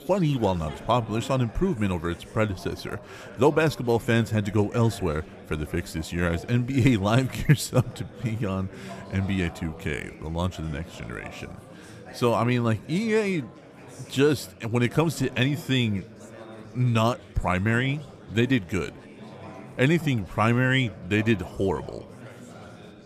while not as popular, saw an improvement over its predecessor, though basketball fans had to go elsewhere for the fix this year as NBA Live gears up to be on NBA 2K, the launch of the next generation. So, I mean, like, EA just, when it comes to anything not primary, they did good. Anything primary, they did horrible.